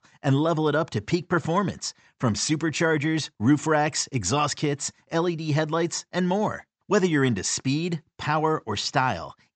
and level it up to peak performance from superchargers, roof racks, exhaust kits, LED headlights, and more. Whether you're into speed, power, or style,